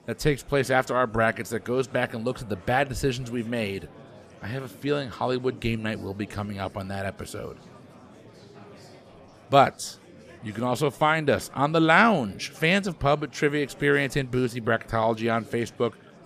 that takes place after our brackets that goes back and looks at the bad decisions we've made. I have a feeling Hollywood Game Night will be coming up on that episode. But you can also find us on the lounge. Fans of Pub Trivia Experience and Boozy Bracketology on Facebook,